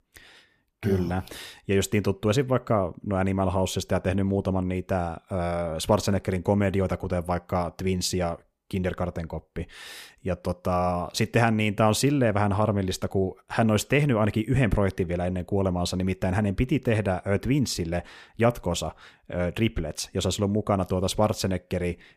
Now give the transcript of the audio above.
Kyllä. Mm-hmm. Ja just niin tuttu vaikka no Animal Housesta, ja tehnyt muutaman niitä äh, Schwarzeneggerin komedioita, kuten vaikka Twins ja Kindergarten Ja tota, sittenhän niin, tämä on silleen vähän harmillista, kun hän olisi tehnyt ainakin yhden projektin vielä ennen kuolemaansa, nimittäin hänen piti tehdä äh, Twinsille jatkossa triplets, äh, jossa olisi mukana tuota Schwarzeneggeri,